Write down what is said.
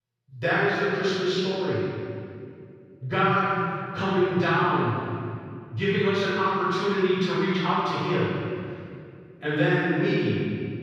That is the Christmas story. God coming down, giving us an opportunity to reach out to Him. And then we